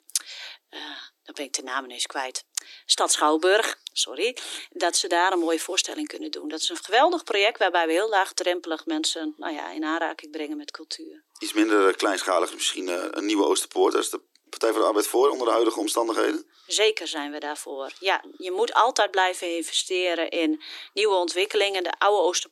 uh, uh, dan ben ik de namen eens kwijt. Stad Schouwburg, sorry. Dat ze daar een mooie voorstelling kunnen doen. Dat is een geweldig project waarbij we heel laagdrempelig mensen nou ja, in aanraking brengen met cultuur. Iets minder uh, kleinschalig is misschien uh, een nieuwe Oosterpoort. Daar is de Partij voor de Arbeid voor onder de huidige omstandigheden. Zeker zijn we daarvoor. Ja, je moet altijd blijven investeren in nieuwe ontwikkelingen. De oude